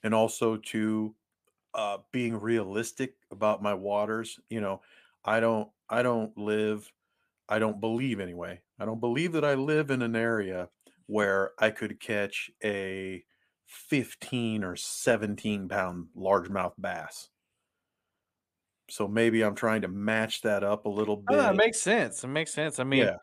and also to uh being realistic about my waters you know i don't i don't live i don't believe anyway i don't believe that i live in an area where i could catch a 15 or 17 pound largemouth bass so maybe i'm trying to match that up a little bit know, it makes sense it makes sense i mean yeah.